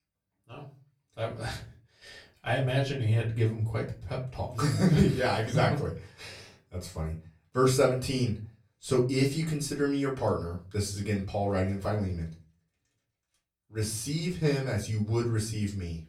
no that was, i imagine he had to give him quite the prep talk yeah exactly that's funny Verse 17, so if you consider me your partner, this is again Paul writing in Philemon, receive him as you would receive me.